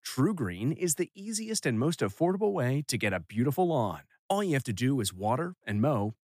True Green is the easiest and most affordable way to get a beautiful lawn. All you have to do is water and mow,